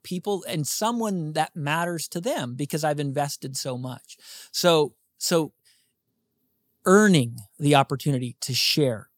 people and someone that matters to them because i've invested so much so so earning the opportunity to share